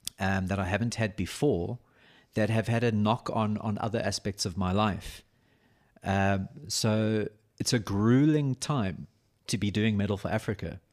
that I haven't had before, that have had a knock on on other aspects of my life. Um, so it's a grueling time to be doing metal for Africa.